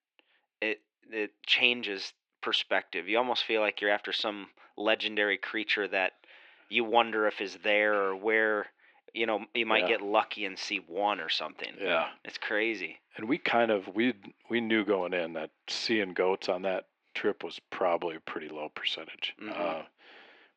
it it changes perspective. You almost feel like you're after some legendary creature that you wonder if is there or where. You know, you might yeah. get lucky and see one or something. Yeah, it's crazy. And we kind of we we knew going in that seeing goats on that trip was probably a pretty low percentage. Mm-hmm. Uh,